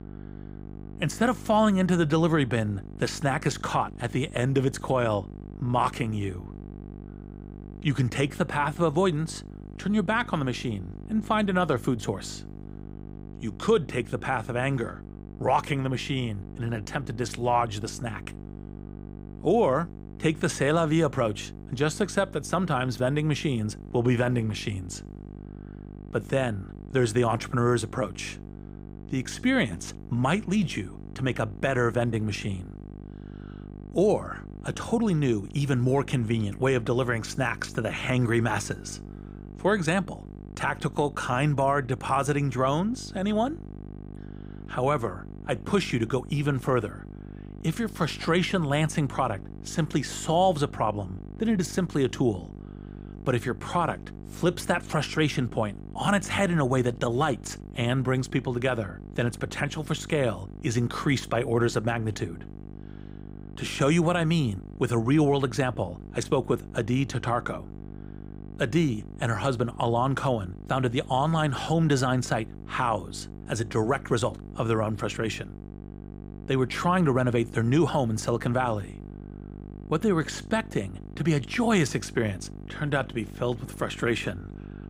Instead of falling into the delivery bin, the snack is caught at the end of its coil, mocking you. You can take the path of avoidance. Turn your back on the machine and find another food source. You could take the path of anger, rocking the machine in an attempt to dislodge the snack. Or take the c'est la vie approach and just accept that sometimes vending machines will be vending machines. But then there's the entrepreneur's approach. The experience might lead you to make a better vending machine. Or a totally new, even more convenient way of delivering snacks to the hangry masses. For example, tactical kind bar depositing drones? Anyone? However, I'd push you to go even further. If your frustration lancing product simply solves a problem, then it is simply a tool. But if your product flips that frustration point on its head in a way that delights and brings people together, then its potential for scale is increased by orders of magnitude. To show you what I mean with a real world example, I spoke with Adi Tatarko. Adi and her husband Alan Cohen founded the online home design site Houzz as a direct result of their own frustration. They were trying to renovate their new home in Silicon Valley. What they were expecting to be a joyous experience turned out to be filled with frustration,